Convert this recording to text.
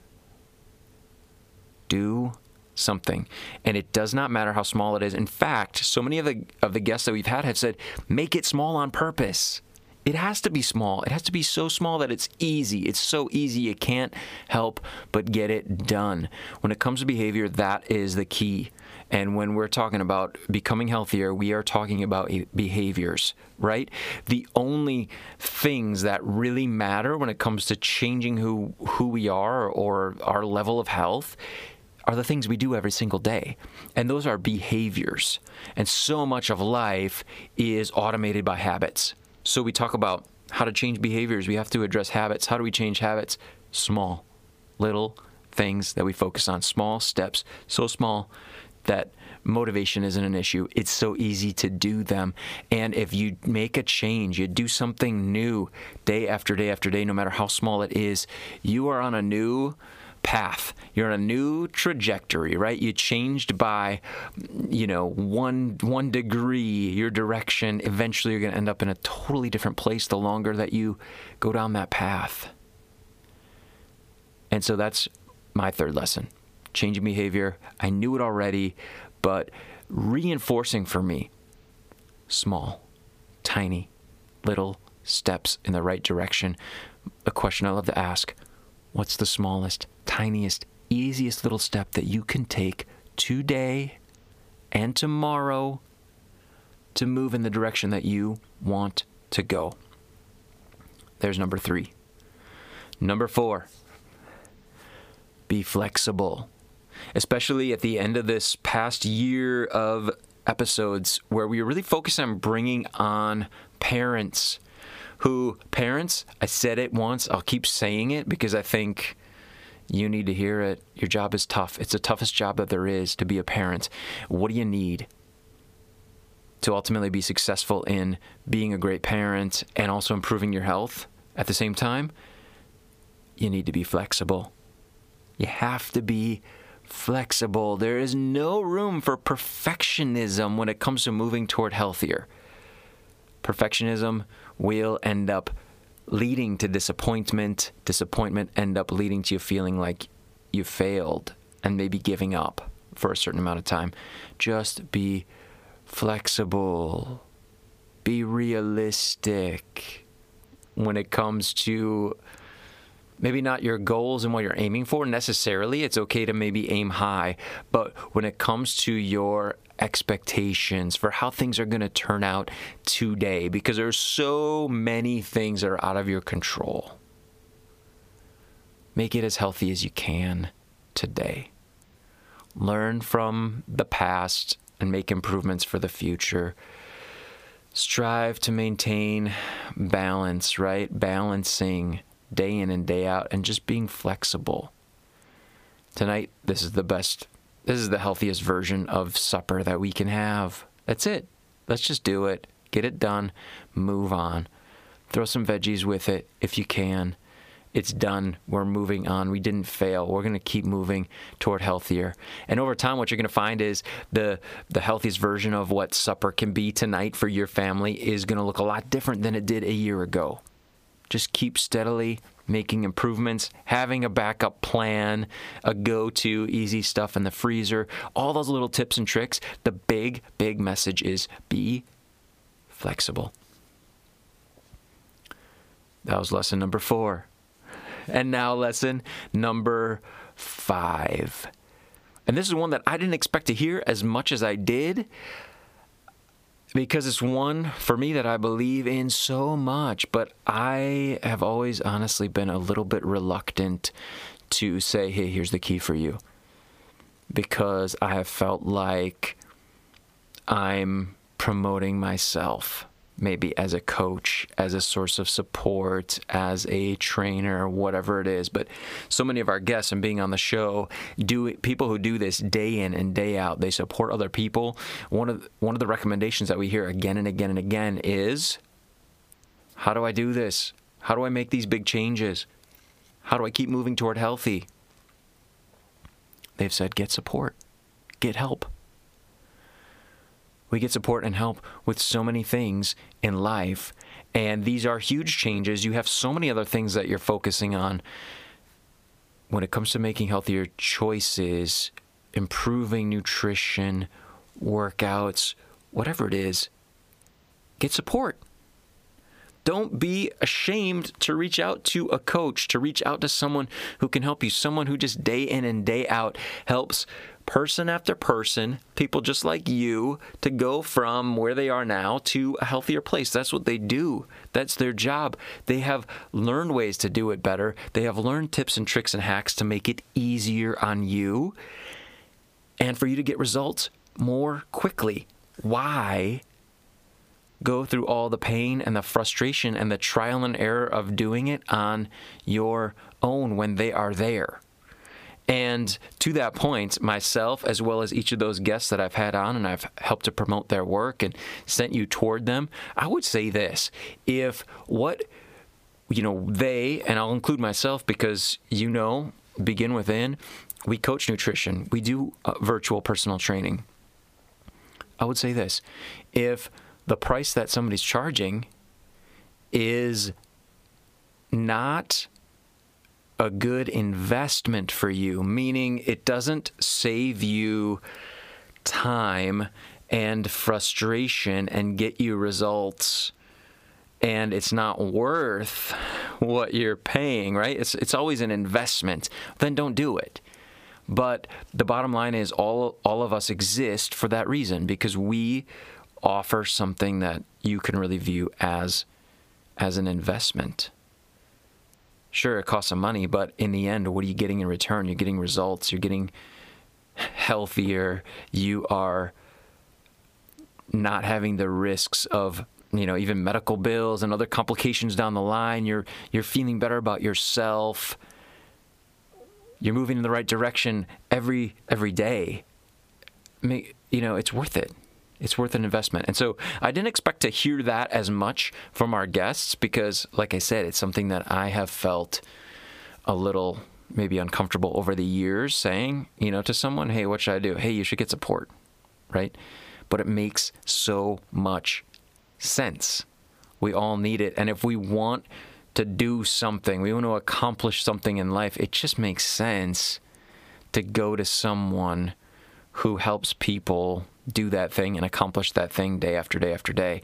do something and it does not matter how small it is in fact so many of the of the guests that we've had have said make it small on purpose it has to be small it has to be so small that it's easy it's so easy you can't help but get it done when it comes to behavior that is the key and when we're talking about becoming healthier, we are talking about behaviors, right? The only things that really matter when it comes to changing who, who we are or our level of health are the things we do every single day. And those are behaviors. And so much of life is automated by habits. So we talk about how to change behaviors. We have to address habits. How do we change habits? Small, little things that we focus on, small steps, so small that motivation isn't an issue. It's so easy to do them. And if you make a change, you do something new day after day after day, no matter how small it is, you are on a new path. You're on a new trajectory, right? You changed by, you know, one one degree, your direction. Eventually you're gonna end up in a totally different place the longer that you go down that path. And so that's my third lesson. Changing behavior. I knew it already, but reinforcing for me small, tiny little steps in the right direction. A question I love to ask What's the smallest, tiniest, easiest little step that you can take today and tomorrow to move in the direction that you want to go? There's number three. Number four be flexible especially at the end of this past year of episodes where we were really focused on bringing on parents who parents I said it once I'll keep saying it because I think you need to hear it your job is tough it's the toughest job that there is to be a parent what do you need to ultimately be successful in being a great parent and also improving your health at the same time you need to be flexible you have to be flexible there is no room for perfectionism when it comes to moving toward healthier perfectionism will end up leading to disappointment disappointment end up leading to you feeling like you failed and maybe giving up for a certain amount of time just be flexible be realistic when it comes to maybe not your goals and what you're aiming for necessarily it's okay to maybe aim high but when it comes to your expectations for how things are going to turn out today because there's so many things that are out of your control make it as healthy as you can today learn from the past and make improvements for the future strive to maintain balance right balancing day in and day out and just being flexible. Tonight this is the best this is the healthiest version of supper that we can have. That's it. Let's just do it. Get it done. Move on. Throw some veggies with it if you can. It's done. We're moving on. We didn't fail. We're going to keep moving toward healthier. And over time what you're going to find is the the healthiest version of what supper can be tonight for your family is going to look a lot different than it did a year ago. Just keep steadily making improvements, having a backup plan, a go to, easy stuff in the freezer, all those little tips and tricks. The big, big message is be flexible. That was lesson number four. And now, lesson number five. And this is one that I didn't expect to hear as much as I did. Because it's one for me that I believe in so much, but I have always honestly been a little bit reluctant to say, hey, here's the key for you. Because I have felt like I'm promoting myself maybe as a coach, as a source of support, as a trainer, whatever it is, but so many of our guests and being on the show do it, people who do this day in and day out, they support other people. One of one of the recommendations that we hear again and again and again is how do I do this? How do I make these big changes? How do I keep moving toward healthy? They've said get support, get help. We get support and help with so many things. In life, and these are huge changes. You have so many other things that you're focusing on when it comes to making healthier choices, improving nutrition, workouts, whatever it is, get support. Don't be ashamed to reach out to a coach, to reach out to someone who can help you, someone who just day in and day out helps. Person after person, people just like you, to go from where they are now to a healthier place. That's what they do. That's their job. They have learned ways to do it better. They have learned tips and tricks and hacks to make it easier on you and for you to get results more quickly. Why go through all the pain and the frustration and the trial and error of doing it on your own when they are there? and to that point myself as well as each of those guests that I've had on and I've helped to promote their work and sent you toward them I would say this if what you know they and I'll include myself because you know begin within we coach nutrition we do virtual personal training I would say this if the price that somebody's charging is not a good investment for you, meaning it doesn't save you time and frustration and get you results and it's not worth what you're paying, right? It's, it's always an investment. Then don't do it. But the bottom line is all, all of us exist for that reason because we offer something that you can really view as, as an investment. Sure it costs some money but in the end what are you getting in return you're getting results you're getting healthier you are not having the risks of you know even medical bills and other complications down the line you're you're feeling better about yourself you're moving in the right direction every every day you know it's worth it it's worth an investment. And so, I didn't expect to hear that as much from our guests because like I said, it's something that I have felt a little maybe uncomfortable over the years saying, you know, to someone, "Hey, what should I do? Hey, you should get support." Right? But it makes so much sense. We all need it, and if we want to do something, we want to accomplish something in life, it just makes sense to go to someone who helps people do that thing and accomplish that thing day after day after day.